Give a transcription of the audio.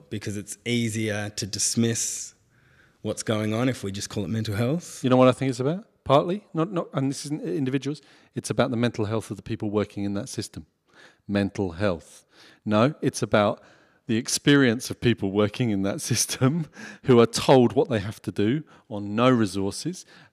because it's easier to dismiss what's going on if we just call it mental health? You know what I think it's about? Partly, not, not, and this isn't individuals, it's about the mental health of the people working in that system. Mental health. No, it's about the experience of people working in that system who are told what they have to do on no resources